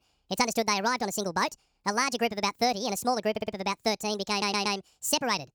It's understood they arrived on a single boat. A larger group of about 30 and a smaller group of about 13 became separated